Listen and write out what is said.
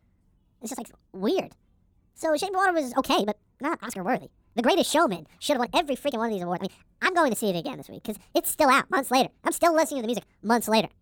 It's just like weird. So Shane Water was okay, but not Oscar worthy. The Greatest Showman should have won every freaking one of these awards. I mean, I'm going to see it again this week because it's still out months later. I'm still listening to the music months later.